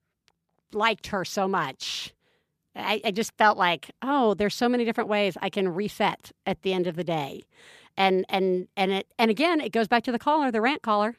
liked her so much. I, I just felt like, oh, there's so many different ways I can reset at the end of the day. And, and, and, it, and again, it goes back to the caller, the rant caller.